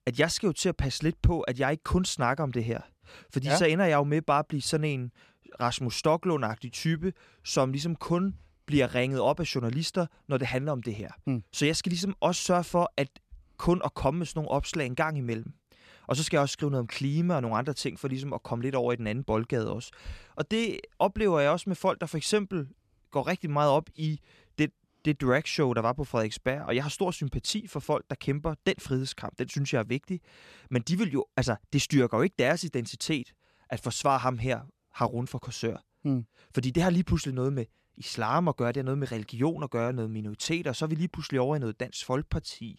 at jeg skal jo til at passe lidt på, at jeg ikke kun snakker om det her. Fordi ja. så ender jeg jo med bare at blive sådan en Rasmus stocklånagtig type, som ligesom kun bliver ringet op af journalister, når det handler om det her. Mm. Så jeg skal ligesom også sørge for, at kun at komme med sådan nogle opslag en gang imellem. Og så skal jeg også skrive noget om klima og nogle andre ting, for ligesom at komme lidt over i den anden boldgade også. Og det oplever jeg også med folk, der for eksempel går rigtig meget op i det, det drag show der var på Frederiksberg. Og jeg har stor sympati for folk, der kæmper den frihedskamp. Den synes jeg er vigtig. Men de vil jo, altså det styrker jo ikke deres identitet, at forsvare ham her har rundt for Korsør. Hmm. Fordi det har lige pludselig noget med, islam og gøre det er noget med religion og gøre noget minoriteter, så er vi lige pludselig over i noget Dansk Folkeparti,